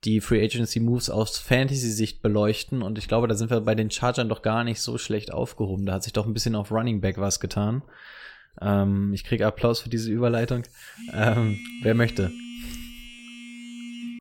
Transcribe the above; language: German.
die Free Agency Moves aus Fantasy-Sicht beleuchten. Und ich glaube, da sind wir bei den Chargers doch gar nicht so schlecht aufgehoben. Da hat sich doch ein bisschen auf Running Back was getan. Ähm, ich kriege Applaus für diese Überleitung. Ähm, wer möchte?